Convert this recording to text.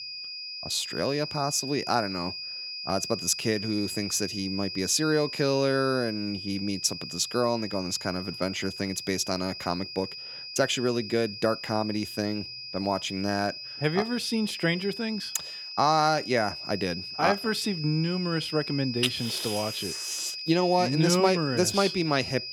Australia, possibly. I don't know. Uh, it's about this kid who thinks that he might be a serial killer, and he meets up with this girl, and they go on this kind of adventure thing. It's based on a comic book. It's actually a really good, dark comedy thing. i Been watching that. Have you uh- ever seen Stranger Things? Uh, yeah, I did. I've received uh, numerous recommendations to watch it. You know what? And numerous. this might, this might be my hip,